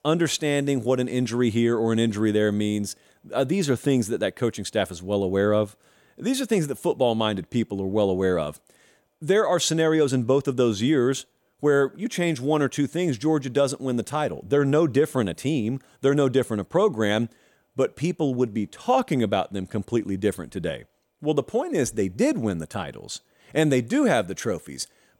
understanding what an injury here or an injury there means, uh, these are things that that coaching staff is well aware of. These are things that football minded people are well aware of. There are scenarios in both of those years where you change one or two things, Georgia doesn't win the title. They're no different a team, they're no different a program, but people would be talking about them completely different today. Well, the point is, they did win the titles and they do have the trophies.